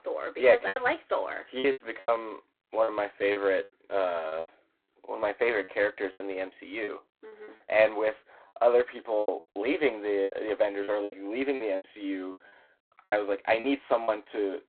Thor because yeah, I like Thor. He has become one of my favorite, uh, one of my favorite characters in the MCU. Mm-hmm. And with other people leaving the the Avengers or like leaving the MCU, I was like, I need someone to